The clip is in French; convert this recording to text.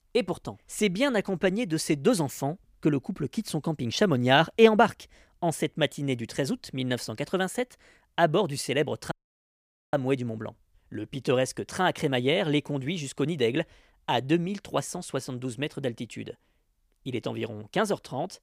Et pourtant, c'est bien accompagné de ces deux enfants que le couple quitte son camping chamonniard et embarque, en cette matinée du 13 août 1987, à bord du célèbre tramway du Mont-Blanc. Le pittoresque train à crémaillère les conduit jusqu'au nid d'aigle, à 2372 mètres d'altitude. Il est environ 15h30.